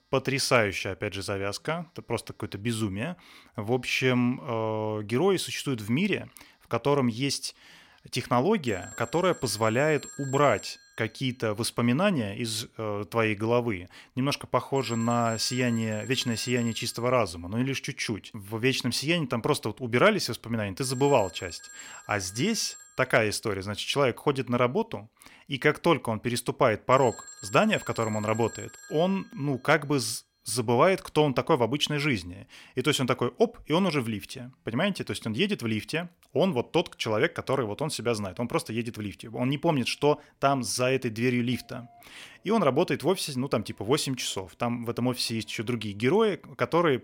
потрясающая, опять же, завязка. Это просто какое-то безумие. В общем, герои существуют в мире, в котором есть технология, которая позволяет убрать какие-то воспоминания из твоей головы. Немножко похоже на сияние, вечное сияние чистого разума, но лишь чуть-чуть. В вечном сиянии там просто вот убирались воспоминания, ты забывал часть. А здесь... Такая история. Значит, человек ходит на работу, и как только он переступает порог здания, в котором он работает, он, ну, как бы забывает, кто он такой в обычной жизни. И то есть он такой, оп, и он уже в лифте. Понимаете, то есть он едет в лифте, он вот тот человек, который вот он себя знает. Он просто едет в лифте. Он не помнит, что там за этой дверью лифта. И он работает в офисе, ну там, типа, 8 часов. Там в этом офисе есть еще другие герои, которые